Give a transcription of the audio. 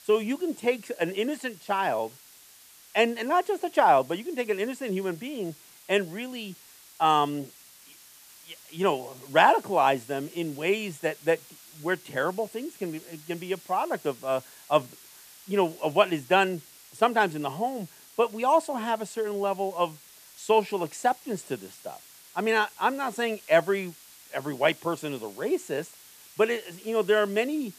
so you can take an innocent child, and and not just a child, but you can take an innocent human being, and really. Um, you know, radicalize them in ways that, that where terrible things can be, can be a product of, uh, of you know of what is done sometimes in the home, but we also have a certain level of social acceptance to this stuff. I mean, I, I'm not saying every, every white person is a racist, but it, you know there are many